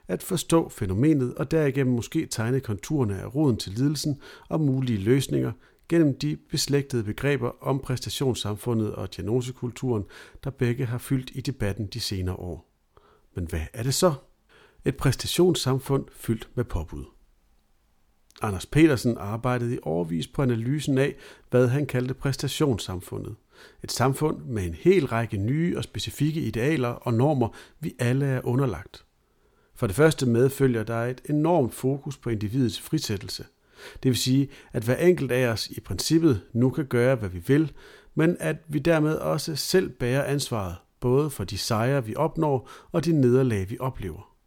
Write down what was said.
at forstå fænomenet og derigennem måske tegne konturerne af roden til lidelsen og mulige løsninger gennem de beslægtede begreber om præstationssamfundet og diagnosekulturen, der begge har fyldt i debatten de senere år. Men hvad er det så? Et præstationssamfund fyldt med påbud. Anders Petersen arbejdede i overvis på analysen af, hvad han kaldte præstationssamfundet. Et samfund med en hel række nye og specifikke idealer og normer, vi alle er underlagt. For det første medfølger der et enormt fokus på individets frisættelse. Det vil sige, at hver enkelt af os i princippet nu kan gøre, hvad vi vil, men at vi dermed også selv bærer ansvaret, både for de sejre, vi opnår, og de nederlag, vi oplever.